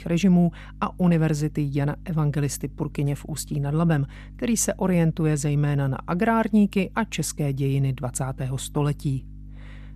režimů a Univerzity Jana Evangelisty Purkyně v Ústí nad Labem, který se orientuje zejména na agrárníky a české dějiny 20. století.